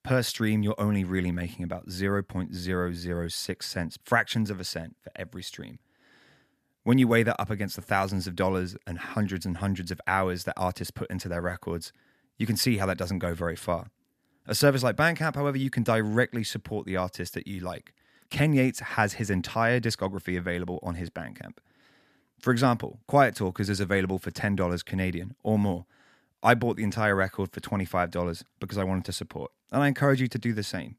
Per stream you're only really making about 0.006 cents fractions of a cent for every stream. When you weigh that up against the thousands of dollars and hundreds and hundreds of hours that artists put into their records, you can see how that doesn't go very far. A service like Bandcamp, however, you can directly support the artist that you like. Ken Yates has his entire discography available on his Bandcamp. For example, Quiet Talkers is available for $10 Canadian or more. I bought the entire record for $25 because I wanted to support. And I encourage you to do the same.